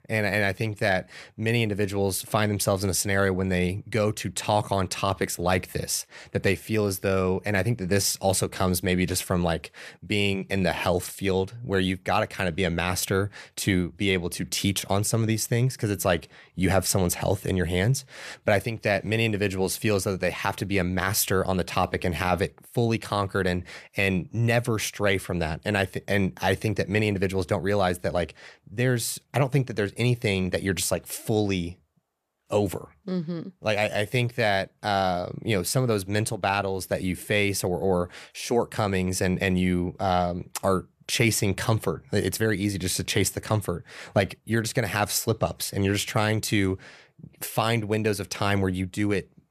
And, And I think that many individuals find themselves in a scenario when they go to talk on topics like this that they feel as though, and I think that this also comes maybe just from like being in the health field where you've got to kind of be a master to be able to teach on some of these things because it's like you have someone's health in your hands but i think that many individuals feel as though that they have to be a master on the topic and have it fully conquered and and never stray from that and i th- and i think that many individuals don't realize that like there's i don't think that there's anything that you're just like fully over. Mm-hmm. Like, I, I think that, um, you know, some of those mental battles that you face or, or shortcomings and, and you um, are chasing comfort, it's very easy just to chase the comfort. Like, you're just going to have slip ups and you're just trying to find windows of time where you do it